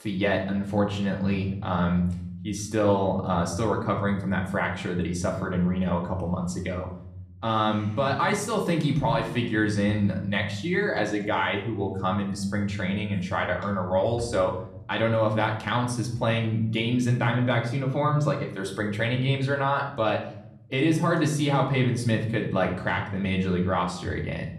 yet. Unfortunately, um, he's still uh, still recovering from that fracture that he suffered in Reno a couple months ago. Um, but i still think he probably figures in next year as a guy who will come into spring training and try to earn a role so i don't know if that counts as playing games in diamondbacks uniforms like if they're spring training games or not but it is hard to see how pavin smith could like crack the major league roster again